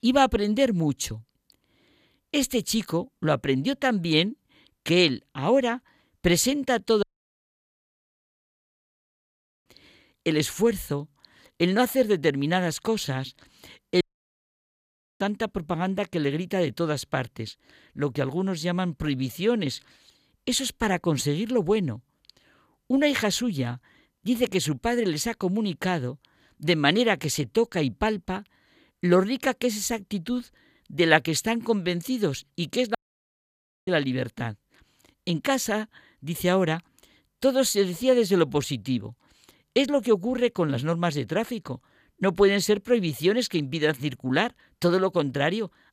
iba a aprender mucho. Este chico lo aprendió tan bien que él ahora presenta a todos el esfuerzo, el no hacer determinadas cosas, el tanta propaganda que le grita de todas partes, lo que algunos llaman prohibiciones, eso es para conseguir lo bueno. Una hija suya dice que su padre les ha comunicado, de manera que se toca y palpa, lo rica que es esa actitud de la que están convencidos y que es la de la libertad. En casa, dice ahora, todo se decía desde lo positivo. Es lo que ocurre con las normas de tráfico. No pueden ser prohibiciones que impidan circular. Todo lo contrario,